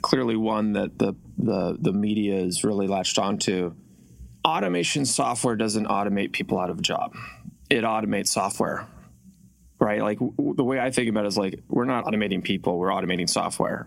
Clearly, one that the, the the media is really latched on to. Automation software doesn't automate people out of a job. It automates software. Right? Like w- w- the way I think about it is like we're not automating people, we're automating software.